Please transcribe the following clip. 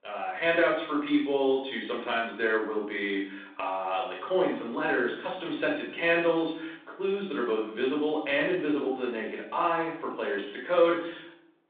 handouts for people to sometimes there will be uh, like coins and letters, custom scented candles, clues that are both visible and invisible to the naked eye for players to decode,